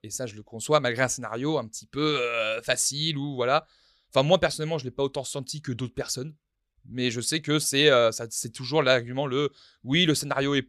et ça je le conçois, malgré un scénario un petit peu euh, facile, ou voilà. Enfin, moi personnellement, je ne l'ai pas autant senti que d'autres personnes. Mais je sais que c'est, euh, ça, c'est toujours l'argument, le oui, le scénario est